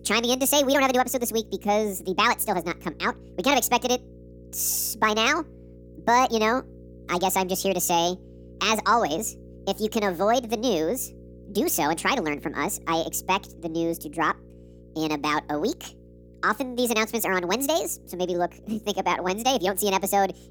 chiming in to say we don't have a new episode this week because the ballot still has not come out. We kind of expected it by now, but you know, I guess I'm just here to say, as always, if you can avoid the news, do so and try to learn from us. I expect the news to drop in about a week. Often these announcements are on Wednesdays, so maybe look, think about Wednesday. If you don't see an episode